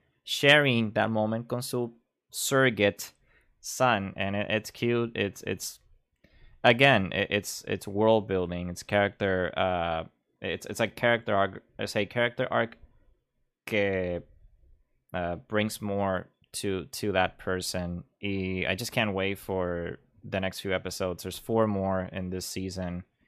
sharing that moment with his su surrogate son. And it, it's cute. It's it's again it, it's it's world building. It's character. Uh, it's it's like character. I say character arc, character arc que, uh brings more to To that person, he, I just can't wait for the next few episodes. There's four more in this season,